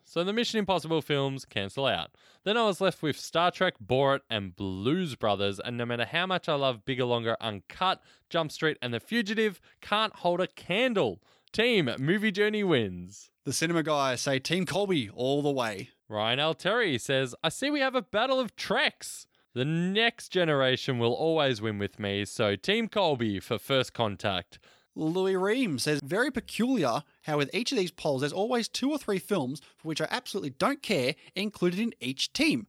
so the Mission Impossible films cancel out. Then I was left with Star Trek, Borat, and Blues Brothers, and no matter how much I love Bigger, Longer, Uncut, Jump Street, and The Fugitive can't hold a candle. Team Movie Journey wins. The cinema guy say Team Colby all the way. Ryan Terry says, I see we have a battle of treks. The next generation will always win with me. So Team Colby for first contact. Louis Ream says, Very peculiar how with each of these polls there's always two or three films for which I absolutely don't care, included in each team.